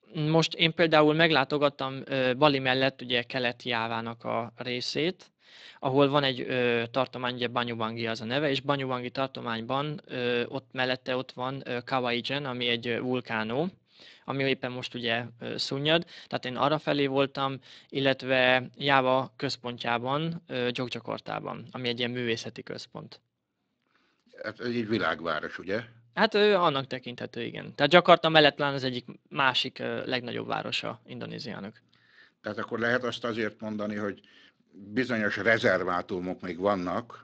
Most én például meglátogattam Bali mellett ugye kelet Jávának a részét, ahol van egy tartomány, ugye Banyubangi az a neve, és Banyubangi tartományban ott mellette ott van kawai ami egy vulkánó, ami éppen most ugye szunnyad, tehát én arra felé voltam, illetve Jáva központjában, Gyokgyakortában, ami egy ilyen művészeti központ. Hát ez egy világváros, ugye? Hát ő annak tekinthető, igen. Tehát Jakarta mellett az egyik másik ö, legnagyobb városa Indonéziának. Tehát akkor lehet azt azért mondani, hogy bizonyos rezervátumok még vannak,